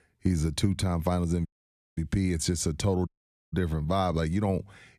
He's a two time finals MVP. It's just a total different vibe. Like, you don't,